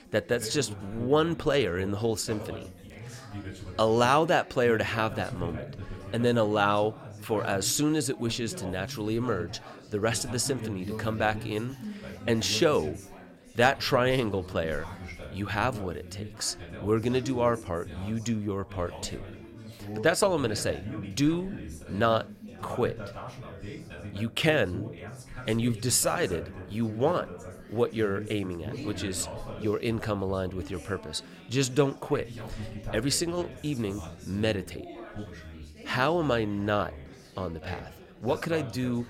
that that's just one player in the whole symphony. Allow that player to have that moment, and then allow for as soon as it wishes to naturally emerge, the rest of the symphony to come back in and show. That triangle player, you have what it takes. We're gonna do our part. You do your part too. But that's all I'm gonna say. Do not quit. You can, and you've decided you want what you're aiming at, which is your income aligned with your purpose. Just don't quit. Every single evening, meditate. How am I not on the path? What could I do